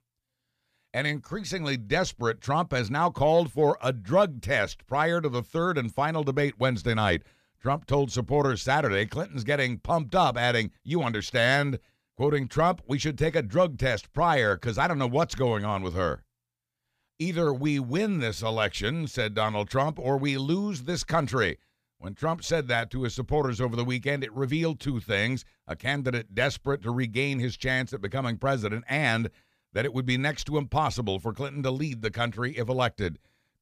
An increasingly desperate Trump has now called for a drug test prior to the third and final debate Wednesday night. Trump told supporters Saturday Clinton's getting pumped up, adding, You understand. Quoting Trump, We should take a drug test prior, because I don't know what's going on with her. Either we win this election, said Donald Trump, or we lose this country. When Trump said that to his supporters over the weekend, it revealed two things a candidate desperate to regain his chance at becoming president, and that it would be next to impossible for Clinton to lead the country if elected.